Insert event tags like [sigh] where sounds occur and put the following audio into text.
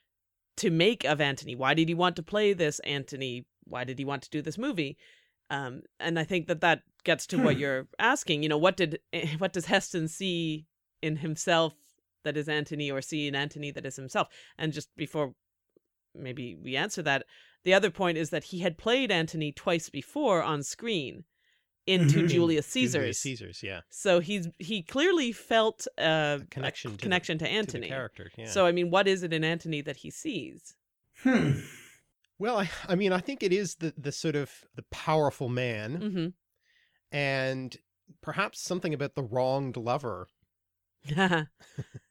to make of antony why did he want to play this antony why did he want to do this movie um, and i think that that gets to hmm. what you're asking you know what did what does heston see in himself that is antony or see in antony that is himself and just before maybe we answer that the other point is that he had played antony twice before on screen into mm-hmm. julius caesar's Julius caesar's yeah so he's he clearly felt a, a connection a, a to connection the, to antony to the character yeah. so i mean what is it in antony that he sees hmm. well I, I mean i think it is the the sort of the powerful man mm-hmm. and perhaps something about the wronged lover [laughs]